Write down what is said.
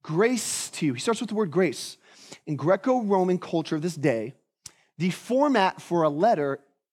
grace to you he starts with the word grace in Greco Roman culture of this day, the format for a letter